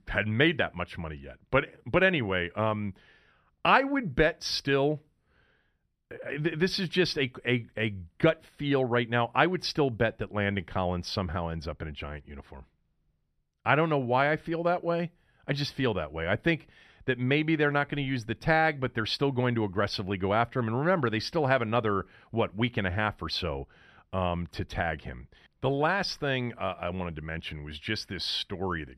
hadn't made that much money yet. But but anyway, um, I would bet still. This is just a, a a gut feel right now. I would still bet that Landon Collins somehow ends up in a giant uniform i don't know why i feel that way i just feel that way i think that maybe they're not going to use the tag but they're still going to aggressively go after him and remember they still have another what week and a half or so um, to tag him the last thing uh, i wanted to mention was just this story